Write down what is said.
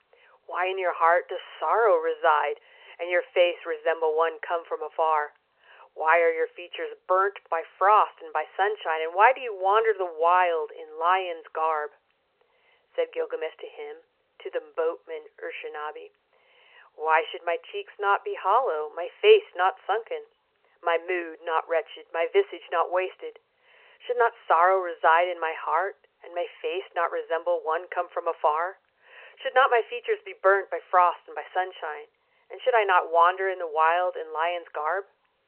Why in your heart does sorrow reside, and your face resemble one come from afar? Why are your features burnt by frost and by sunshine, and why do you wander the wild in lion's garb? Said Gilgamesh to him, to the boatman Urshanabi. Why should my cheeks not be hollow, my face not sunken, my mood not wretched, my visage not wasted? Should not sorrow reside in my heart, and my face not resemble one come from afar? Should not my features be burnt by frost and by sunshine? And should I not wander in the wild in lion's garb?